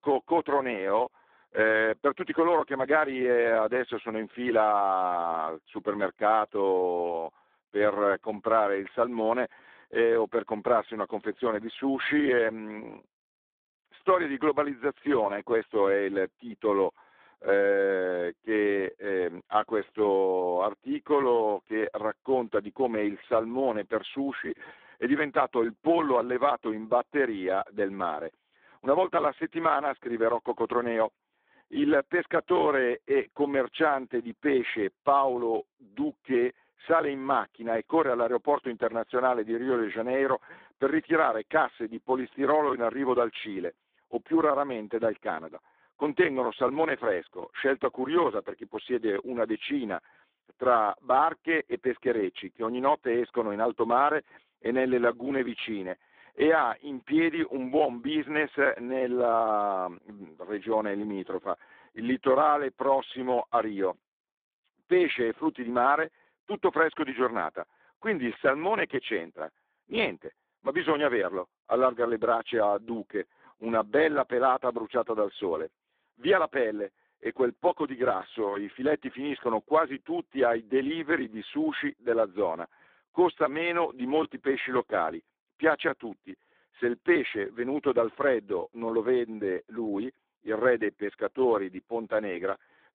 Cotroneo, eh, per tutti coloro che magari eh, adesso sono in fila al supermercato per comprare il salmone eh, o per comprarsi una confezione di sushi. Storia di globalizzazione, questo è il titolo eh, che eh, ha questo articolo che racconta di come il salmone per sushi è diventato il pollo allevato in batteria del mare. Una volta alla settimana, scrive Rocco Cotroneo, il pescatore e commerciante di pesce Paolo Ducchet sale in macchina e corre all'aeroporto internazionale di Rio de Janeiro per ritirare casse di polistirolo in arrivo dal Cile o più raramente dal Canada. Contengono salmone fresco, scelta curiosa per chi possiede una decina tra barche e pescherecci che ogni notte escono in alto mare e nelle lagune vicine. E ha in piedi un buon business nella regione limitrofa, il litorale prossimo a Rio. Pesce e frutti di mare, tutto fresco di giornata. Quindi il salmone, che c'entra? Niente, ma bisogna averlo. Allarga le braccia a Duche, una bella pelata bruciata dal sole. Via la pelle e quel poco di grasso. I filetti finiscono quasi tutti ai delivery di sushi della zona. Costa meno di molti pesci locali. Piace a tutti. Se il pesce venuto dal freddo non lo vende lui, il re dei pescatori di Ponta Negra,